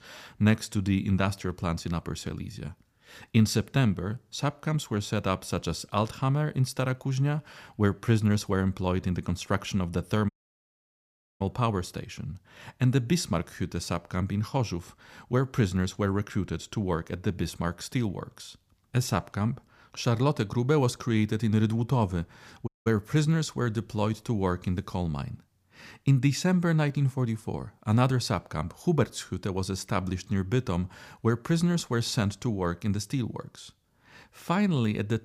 next to the industrial plants in Upper Silesia in September, subcamps were set up such as Althammer in Starakuznia, where prisoners were employed in the construction of the thermal power station, and the Bismarckhütte subcamp in Chorzów, where prisoners were recruited to work at the Bismarck steelworks. A subcamp, Charlotte Grube, was created in Redutowy, where prisoners were deployed to work in the coal mine. In December 1944, another subcamp, Hubertshütte, was established near Bitom, where prisoners were sent to work in the steelworks. Finally, at the